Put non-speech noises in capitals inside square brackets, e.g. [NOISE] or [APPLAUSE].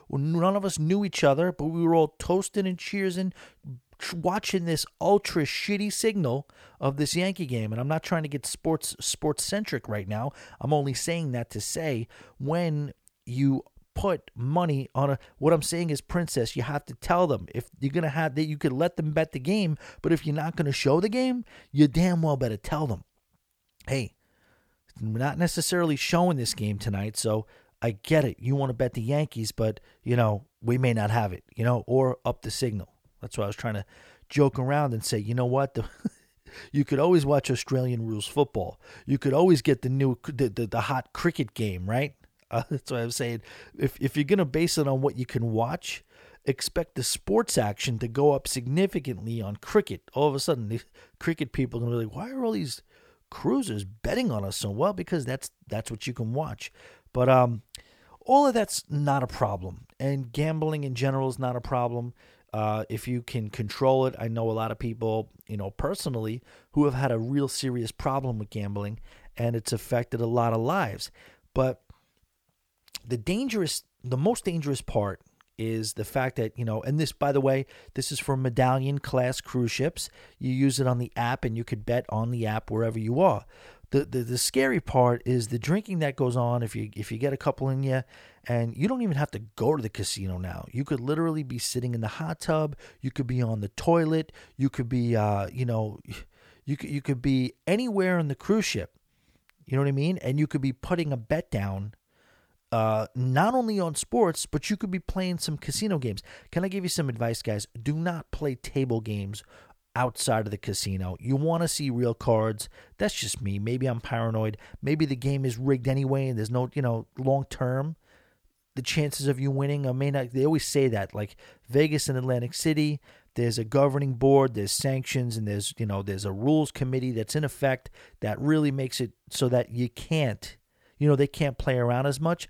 none of us knew each other but we were all toasting and cheers and watching this ultra shitty signal of this yankee game and i'm not trying to get sports sports centric right now i'm only saying that to say when you put money on a what i'm saying is princess you have to tell them if you're gonna have that you could let them bet the game but if you're not gonna show the game you damn well better tell them hey we're not necessarily showing this game tonight so i get it you want to bet the yankees but you know we may not have it you know or up the signal that's why i was trying to joke around and say you know what the, [LAUGHS] you could always watch australian rules football you could always get the new the the, the hot cricket game right uh, that's why i'm saying if if you're going to base it on what you can watch expect the sports action to go up significantly on cricket all of a sudden the cricket people are going to be like why are all these Cruisers betting on us so well because that's that's what you can watch. But um all of that's not a problem, and gambling in general is not a problem. Uh, if you can control it, I know a lot of people, you know, personally who have had a real serious problem with gambling and it's affected a lot of lives. But the dangerous, the most dangerous part. Is the fact that you know, and this by the way, this is for medallion class cruise ships. You use it on the app and you could bet on the app wherever you are. The, the the scary part is the drinking that goes on if you if you get a couple in you and you don't even have to go to the casino now. You could literally be sitting in the hot tub, you could be on the toilet, you could be uh, you know, you could you could be anywhere in the cruise ship. You know what I mean? And you could be putting a bet down. Uh, not only on sports but you could be playing some casino games can i give you some advice guys do not play table games outside of the casino you want to see real cards that's just me maybe i'm paranoid maybe the game is rigged anyway and there's no you know long term the chances of you winning i may mean, not they always say that like vegas and atlantic city there's a governing board there's sanctions and there's you know there's a rules committee that's in effect that really makes it so that you can't you know they can't play around as much,